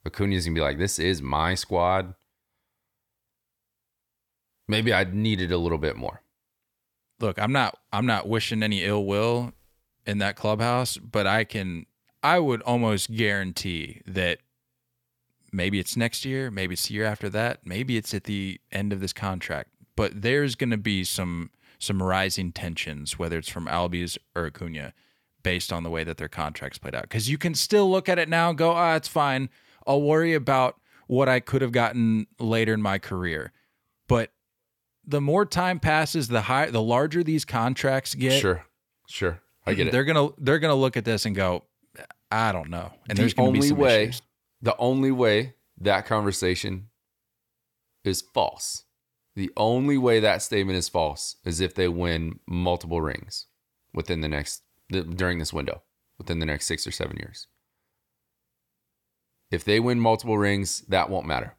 Acuna's gonna be like, This is my squad. Maybe I'd need it a little bit more. Look, I'm not I'm not wishing any ill will in that clubhouse, but I can I would almost guarantee that maybe it's next year, maybe it's the year after that, maybe it's at the end of this contract. But there's gonna be some some rising tensions whether it's from Albies or acuna based on the way that their contracts played out because you can still look at it now and go oh it's fine i'll worry about what i could have gotten later in my career but the more time passes the higher the larger these contracts get sure sure i get they're it they're gonna they're gonna look at this and go i don't know and the there's gonna only be some way issues. the only way that conversation is false the only way that statement is false is if they win multiple rings within the next during this window within the next six or seven years. If they win multiple rings, that won't matter.